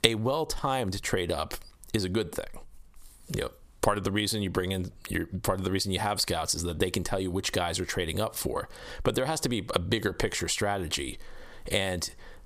A well-timed trade up is a good thing. You know, part of the reason you bring in your part of the reason you have scouts is that they can tell you which guys are trading up for. But there has to be a bigger picture strategy, and